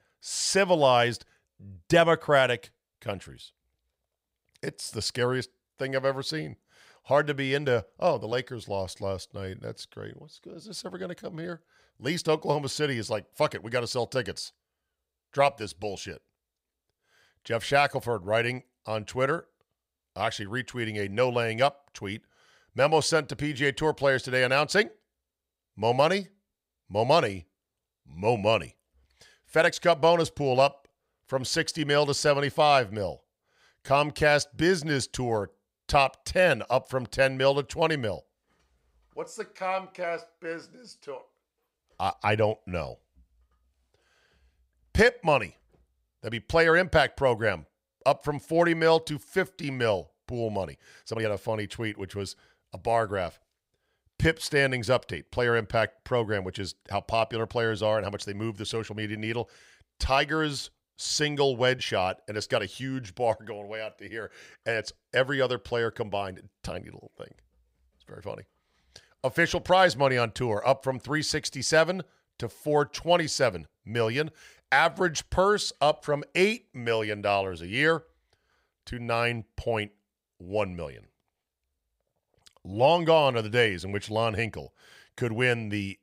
civilized, democratic countries. It's the scariest thing I've ever seen. Hard to be into, oh, the Lakers lost last night. That's great. What's good? Is this ever gonna come here? At least Oklahoma City is like, fuck it, we gotta sell tickets. Drop this bullshit. Jeff Shackelford writing on Twitter, actually retweeting a no laying up tweet. Memo sent to PGA Tour players today announcing Mo Money, Mo Money, Mo Money. FedEx Cup bonus pool up from 60 mil to 75 mil. Comcast Business Tour top 10 up from 10 mil to 20 mil. What's the Comcast Business Tour? I, I don't know. Pip Money, that'd be player impact program, up from 40 mil to 50 mil pool money. Somebody had a funny tweet which was a bar graph. Pip standings update, player impact program which is how popular players are and how much they move the social media needle. Tigers single wedge shot and it's got a huge bar going way out to here and it's every other player combined tiny little thing. It's very funny. Official prize money on tour up from 367 to 427 million. Average purse up from 8 million dollars a year to 9. 1 million. Long gone are the days in which Lon Hinkle could win the